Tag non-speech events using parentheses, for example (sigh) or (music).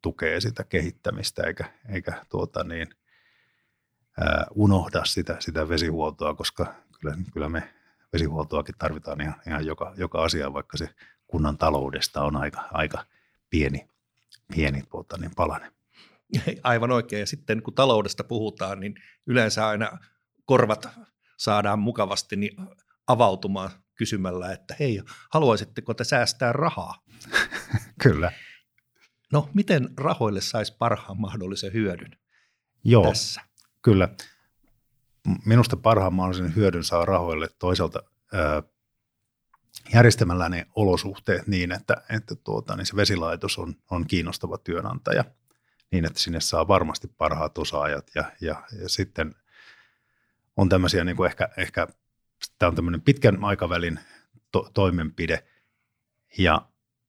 tukee sitä kehittämistä eikä, eikä tuota, niin, ää, unohda sitä, sitä vesihuoltoa, koska kyllä, kyllä me vesihuoltoakin tarvitaan ihan, ihan, joka, joka asia, vaikka se kunnan taloudesta on aika, aika pieni, pieni puolta, niin palane. Aivan oikein. Ja sitten kun taloudesta puhutaan, niin yleensä aina korvat saadaan mukavasti avautumaan kysymällä, että hei, haluaisitteko te säästää rahaa? (laughs) kyllä. No, miten rahoille saisi parhaan mahdollisen hyödyn Joo, tässä? Kyllä. Minusta parhaan mahdollisen hyödyn saa rahoille toisaalta äh, järjestämällä ne olosuhteet niin, että, että tuota, niin se vesilaitos on, on kiinnostava työnantaja, niin että sinne saa varmasti parhaat osaajat ja, ja, ja sitten on Tämä niin ehkä, ehkä, on tämmöinen pitkän aikavälin to, toimenpide ja,